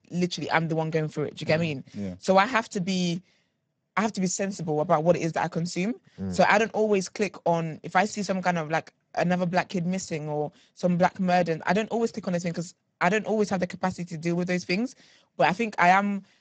literally I'm the one going through it. Do you mm. get what I mean? Yeah. So I have to be, I have to be sensible about what it is that I consume. Mm. So I don't always click on if I see some kind of like another black kid missing or some black murder and i don't always click on this thing because i don't always have the capacity to deal with those things but i think i am